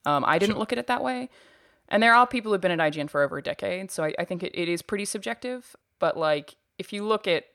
Um, I didn't sure. look at it that way and there are people who've been at ign for over a decade so i, I think it, it is pretty subjective but like if you look at